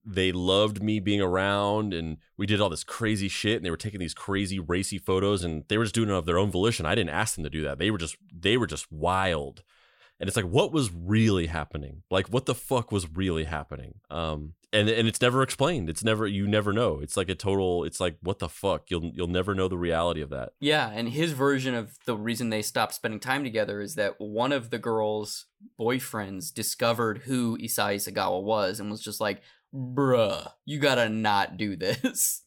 they loved me being around and we did all this crazy shit and they were taking these crazy racy photos and they were just doing it of their own volition i didn't ask them to do that they were just they were just wild and it's like what was really happening like what the fuck was really happening um and, and it's never explained it's never you never know it's like a total it's like what the fuck you'll you'll never know the reality of that yeah and his version of the reason they stopped spending time together is that one of the girl's boyfriends discovered who isai Sagawa was and was just like bruh you gotta not do this